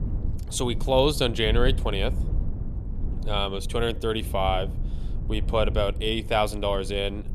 so we closed on January twentieth. Um, it was two hundred and thirty-five. We put about eighty thousand dollars in.